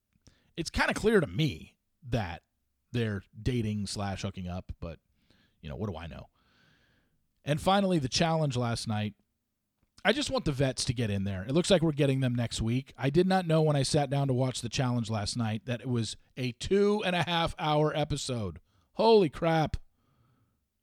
it's kind of clear to me that they're dating slash hooking up but you know what do i know and finally the challenge last night I just want the vets to get in there. It looks like we're getting them next week. I did not know when I sat down to watch the challenge last night that it was a two and a half hour episode. Holy crap.